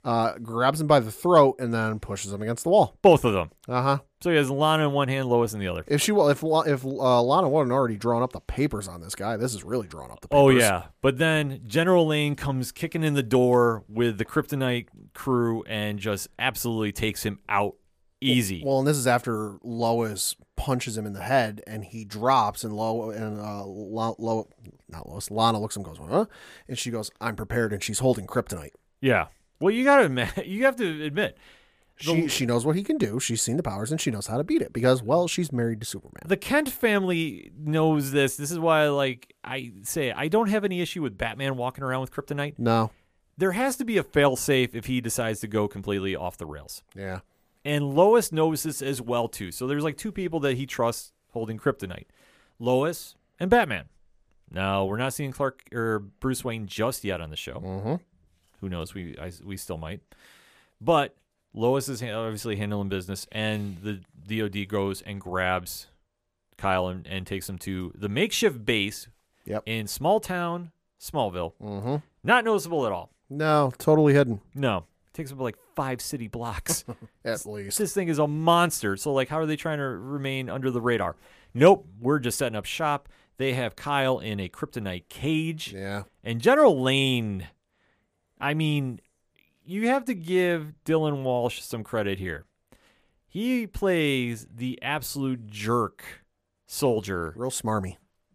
Uh, grabs him by the throat and then pushes him against the wall. Both of them. Uh huh. So he has Lana in one hand, Lois in the other. If she will, if if uh, Lana wasn't already drawn up the papers on this guy, this is really drawn up the. papers. Oh yeah. But then General Lane comes kicking in the door with the Kryptonite crew and just absolutely takes him out easy. Well, well and this is after Lois punches him in the head and he drops, and low and uh Lo, Lo, not Lois, Lana looks and goes huh, and she goes I'm prepared and she's holding Kryptonite. Yeah. Well, you gotta admit you have to admit. She the, she knows what he can do. She's seen the powers and she knows how to beat it because, well, she's married to Superman. The Kent family knows this. This is why, like, I say I don't have any issue with Batman walking around with kryptonite. No. There has to be a fail safe if he decides to go completely off the rails. Yeah. And Lois knows this as well, too. So there's like two people that he trusts holding kryptonite. Lois and Batman. Now, we're not seeing Clark or Bruce Wayne just yet on the show. Mm-hmm. Who knows? We I, we still might, but Lois is hand, obviously handling business, and the DoD goes and grabs Kyle and, and takes him to the makeshift base yep. in small town Smallville. Mm-hmm. Not noticeable at all. No, totally hidden. No, takes up like five city blocks at least. This, this thing is a monster. So, like, how are they trying to remain under the radar? Nope, we're just setting up shop. They have Kyle in a kryptonite cage. Yeah, and General Lane. I mean, you have to give Dylan Walsh some credit here. He plays the absolute jerk soldier. Real smarmy.